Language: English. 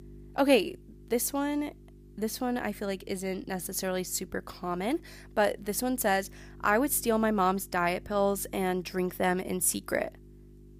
Okay, this one this one I feel like isn't necessarily super common, but this one says, "I would steal my mom's diet pills and drink them in secret."